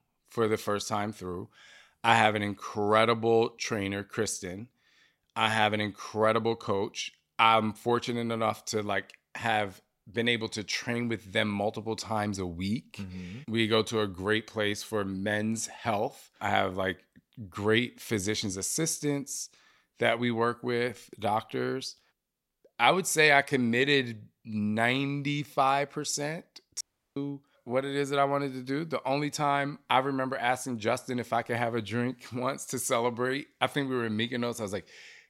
for the first time through. I have an incredible trainer, Kristen. I have an incredible coach. I'm fortunate enough to like have. Been able to train with them multiple times a week. Mm-hmm. We go to a great place for men's health. I have like great physician's assistants that we work with, doctors. I would say I committed 95% what it is that I wanted to do. The only time I remember asking Justin if I could have a drink once to celebrate, I think we were in notes. I was